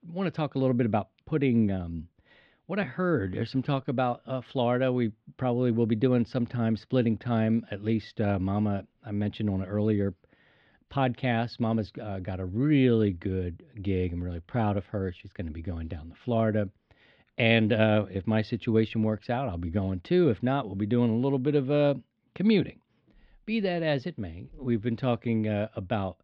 want to talk a little bit about putting um, what i heard there's some talk about uh, florida we probably will be doing sometime splitting time at least uh, mama i mentioned on an earlier Podcast. Mama's uh, got a really good gig. I'm really proud of her. She's going to be going down to Florida, and uh, if my situation works out, I'll be going too. If not, we'll be doing a little bit of uh, commuting. Be that as it may, we've been talking uh, about